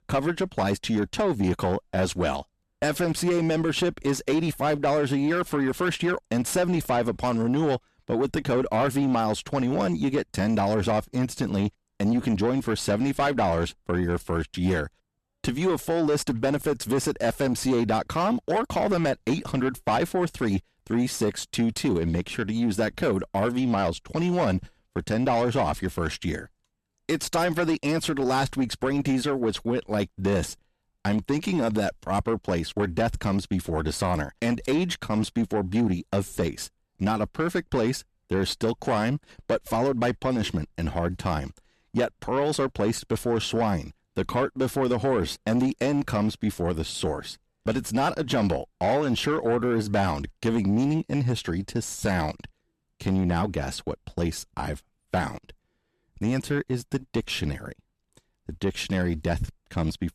coverage applies to your tow vehicle as well. FMCA membership is $85 a year for your first year and $75 upon renewal. But with the code RVMILES21, you get $10 off instantly and you can join for $75 for your first year. To view a full list of benefits, visit FMCA.com or call them at 800 543 3622 and make sure to use that code RVMILES21 for $10 off your first year. It's time for the answer to last week's brain teaser, which went like this. I'm thinking of that proper place where death comes before dishonor and age comes before beauty of face. Not a perfect place, there is still crime, but followed by punishment and hard time. Yet pearls are placed before swine, the cart before the horse, and the end comes before the source. But it's not a jumble, all in sure order is bound, giving meaning and history to sound. Can you now guess what place I've found? And the answer is the dictionary. The dictionary, death comes